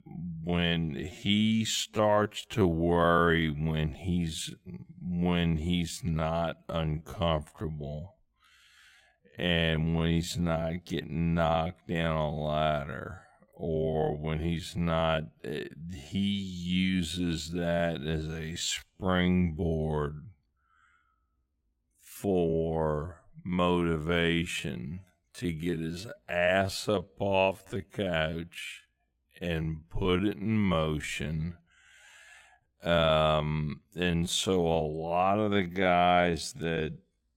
when he starts to worry when he's when he's not uncomfortable, and when he's not getting knocked down a ladder, or when he's not he uses that as a springboard. For motivation to get his ass up off the couch and put it in motion. Um, and so, a lot of the guys that